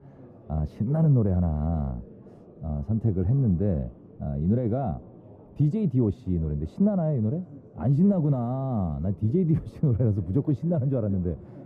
아, 신나는 노래 하나 아, 선택을 했는데 아, 이 노래가 DJ DOC 노래인데 신나나요 이 노래? 안 신나구나 난 DJ DOC 노래라서 무조건 신나는 줄 알았는데